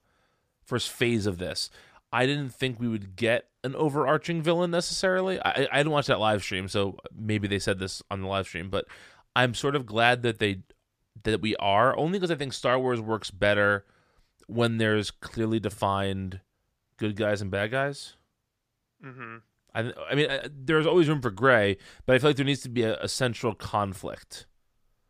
first phase of this i didn't think we would get an overarching villain necessarily i, I didn't watch that live stream so maybe they said this on the live stream but i'm sort of glad that they that we are only because i think star wars works better when there's clearly defined good guys and bad guys mm mm-hmm. mhm I mean I, there's always room for gray, but I feel like there needs to be a, a central conflict.